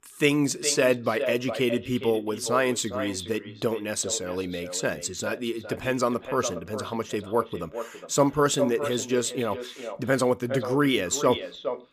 things said by educated people with science degrees that don't necessarily make sense. It's not it depends on the person, it depends on how much they've worked with them. Some person that has just, you know, depends on what the degree is. So